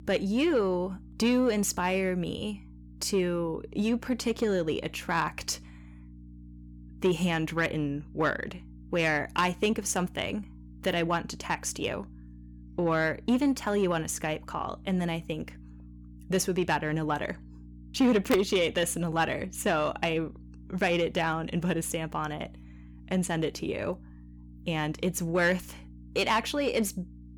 But you do inspire me to, you particularly attract the handwritten word where I think of something that I want to text you or even tell you on a Skype call and then I think this would be better in a letter. She would appreciate this in a letter. So I write it down and put a stamp on it and send it to you. And it's worth it actually it's